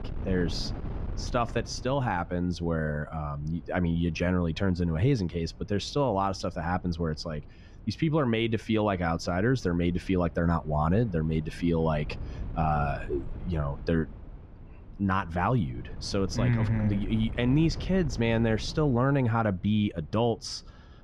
there's stuff that still happens where um, I mean you generally turns into a hazing case but there's still a lot of stuff that happens where it's like these people are made to feel like outsiders they're made to feel like they're not wanted they're made to feel like uh you know they're not valued so it's like mm-hmm. and these kids man they're still learning how to be adults